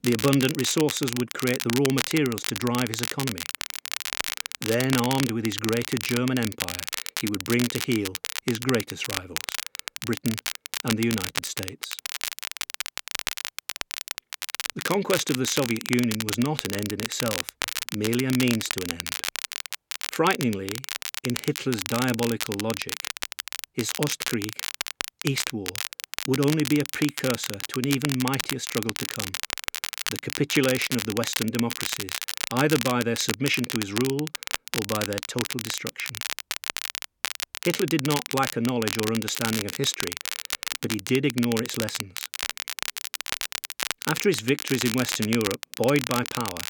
The abundant resources would create the raw materials to drive his economy. Then, armed with his greater German empire, he would bring to heel his greatest rivals, Britain and the United States. The conquest of the Soviet Union was not an end in itself, merely a means to an end. Frighteningly, in Hitler's diabolical logic, his Ostkrieg, East War, would only be a precursor to an even mightier struggle to come the capitulation of the Western democracies, either by their submission to his rule or by their total destruction. Hitler did not lack a knowledge or understanding of history, but he did ignore its lessons. After his victories in Western Europe, buoyed by power,